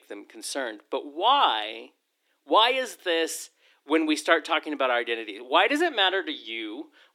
them concerned but why why is this when we start talking about our identity why does it matter to you